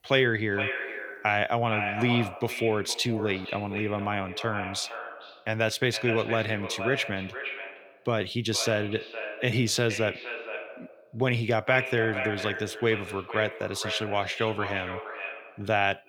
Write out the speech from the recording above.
player here. I, I want to leave before it's too late. I want to leave on my own terms. And that's basically what led him to Richmond. But he just said, and he says that when he got back there, there's like this wave of regret that essentially washed over him that